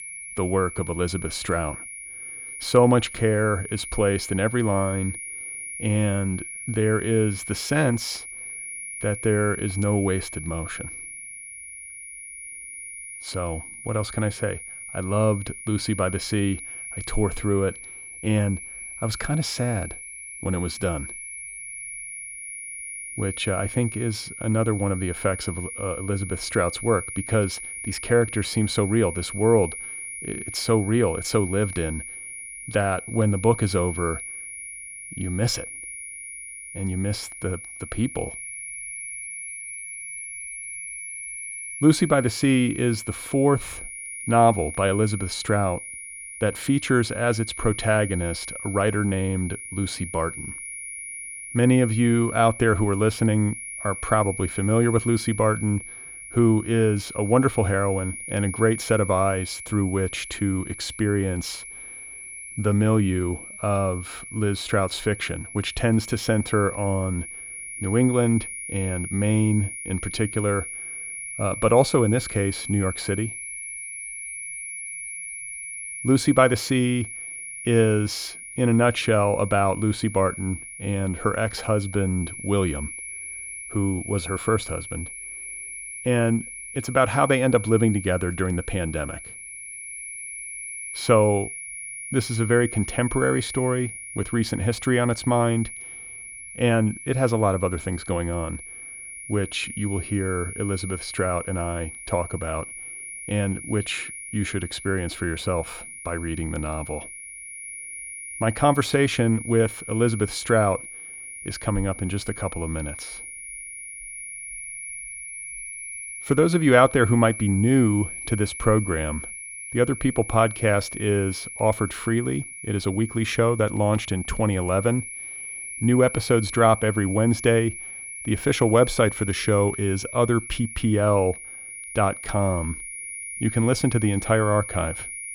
the work of Elizabeth Stroud. So much care is placed in every line, and there is the sense that there is no wasted motion. So, what else can I say? I loved Lucy by the Sea. I tore through it. And I was kind of sad when it was done, which uh, I think is another one of the effects of uh, Elizabeth Strout's work because these characters seem so real. This world, it's so real, it's so lived in that when the book is over, you miss it. And you miss the, the people. Lucy by the Sea is the fourth novel by Elizabeth Strout that features as its protagonist a writer named Lucy Barton. Many of you out there who are listening are probably familiar with Lucy Barton, who is a wonderful heroine and a great set of eyes through which to experience. The milieu of Liz Strout's fiction, which tends to center on New England and Maine in particular, uh, but also in this case, New York City. Lucy by the Sea is, in a nutshell, about Lucy Barton and her ex husband, William, who was her first husband. And it's about how they end up living together during the pandemic. So, this is a very contemporary story with recent history on its mind, and it has a lot of other things going on, which you will hear Elizabeth Strout and I talk about, and which you should experience for yourself by reading the novel. My conversation with Elizabeth Strout is coming up in just a couple of minutes. For those of you out there who might be new to this program, the Other People podcast is offered freely. It is a weekly show that launched in 2011. New episodes drop every Wednesday. The official website for the show is OtherPPL.com. You can listen to the entire archive